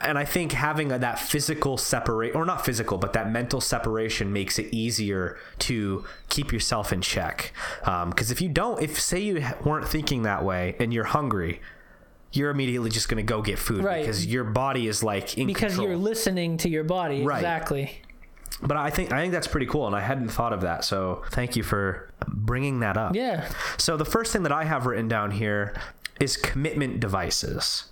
and i think having a, that physical separate or not physical but that mental separation makes it easier to keep yourself in check because um, if you don't if say you weren't thinking that way and you're hungry you're immediately just gonna go get food right. because your body is like in because control. you're listening to your body right. exactly but i think i think that's pretty cool and i hadn't thought of that so thank you for bringing that up yeah so the first thing that i have written down here is commitment devices